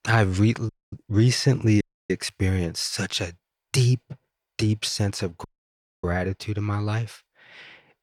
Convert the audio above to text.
I've re- recently experienced such a deep, deep sense of gratitude in my life.